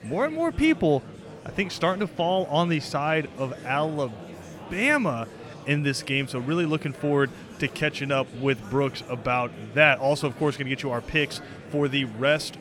more and more people I think starting to fall on the side of Alabama Bama in this game. So, really looking forward to catching up with Brooks about that. Also, of course, going to get you our picks for the rest